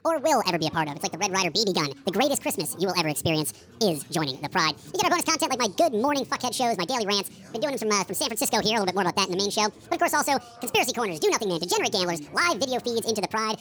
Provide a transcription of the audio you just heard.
or will ever be a part of it's like the red rider bb gun the greatest christmas you will ever experience is joining the pride you get our bonus content like my good morning fuckhead shows my daily rants been doing them from uh, from San Francisco here. A little bit more about that in the main show. But of course, also conspiracy corners, do nothing, man, degenerate gamblers, live video feeds into the pride.